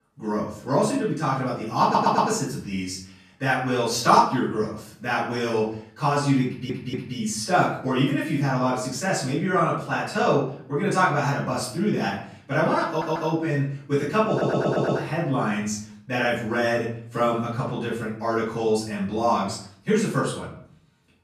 growth. We're also gonna be talking about the opposites of these that will stop your growth. That will cause you to be stuck or even if you've had a lot of success, maybe you're on a plateau. We're going to talk about how to bust through that, but I want to open with a couple headlines that I've read from a couple different articles and blogs. Here's the first one.